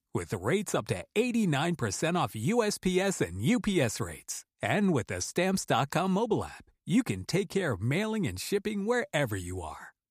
With rates up to 89% off USPS and UPS rates. And with the Stamps.com mobile app, you can take care of mailing and shipping wherever you are.